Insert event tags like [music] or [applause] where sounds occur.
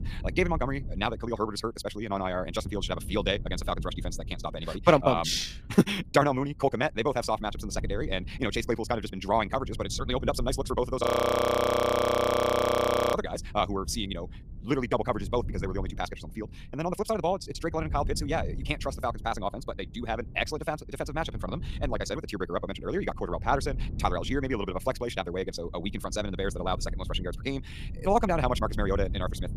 like david montgomery now that khalil herbert is hurt especially and on ir and justin fields should have a field day against the falcons rush defense that can't stop anybody but i'm [laughs] Darnell Mooney, Cole Komet, they both have soft matchups in the secondary, and you know Chase Claypool has kind of just been drawing coverages, but it certainly opened up some nice looks for both of those other guys uh, who were seeing, you know, literally double coverages both because they were the only two pass catchers on the field. And then on the flip side of the ball, it's it's Drake London and Kyle Pitts who, yeah, you can't trust the Falcons' passing offense, but they do have an excellent defensive defensive matchup in front of them. And like I said, with the tear breaker up, I mentioned earlier, you got Corderell Patterson. Tyler Algier, maybe a little bit of a flex play, should have their way against a, a weak in front seven in the Bears that allow the second most rushing yards per game. It'll all come down to how much Marcus Mariota and, and Arthur Smith